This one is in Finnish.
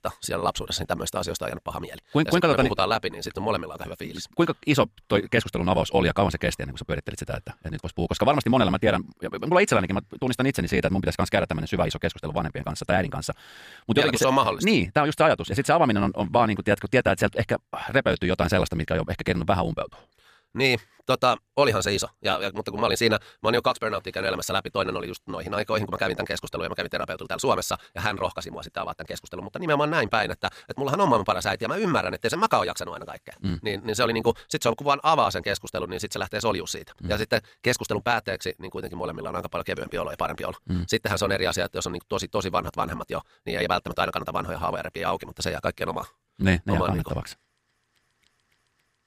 siellä lapsuudessa niin tämmöistä asioista on jäänyt paha mieli. Kuin, ja kuinka, kuinka, kun puhutaan niin, läpi, niin sitten on molemmilla aika hyvä fiilis. Kuinka iso toi keskustelun avaus oli ja kauan se kesti ennen kuin sä pyörittelit sitä, että, että nyt voisi puhua? Koska varmasti monella mä tiedän, ja mulla itsellänikin, mä tunnistan itseni siitä, että mun pitäisi myös käydä tämmöinen syvä iso keskustelu vanhempien kanssa tai äidin kanssa. Mut Vielä, kun se, se on mahdollista. Niin, tämä on just se ajatus. Ja sitten se avaaminen on, on vaan, niin kun, tietää, kun tietää, että sieltä ehkä repeytyy jotain sellaista, mitkä on jo ehkä kerännyt vähän umpeutua. Niin, tota, olihan se iso. Ja, ja, mutta kun mä olin siinä, Mä oon jo niinku kaksi käynyt elämässä läpi. Toinen oli just noihin aikoihin, kun mä kävin tämän keskustelun ja mä kävin terapeutilla täällä Suomessa. Ja hän rohkasi mua sitten avaa tämän keskustelun. Mutta nimenomaan näin päin, että, että mullahan on maailman paras äiti ja mä ymmärrän, että sen maka ole jaksanut aina kaikkea. Mm. Niin, niin, se oli niinku, Sitten se on, kun vaan avaa sen keskustelun, niin sitten se lähtee soljuu siitä. Mm. Ja sitten keskustelun päätteeksi, niin kuitenkin molemmilla on aika paljon kevyempi olo ja parempi olo. Mm. Sittenhän se on eri asia, että jos on niinku tosi, tosi vanhat vanhemmat jo, niin ei välttämättä aina kannata vanhoja haavoja repiä ja auki, mutta se jää kaikkien oma, ne, ne Niin,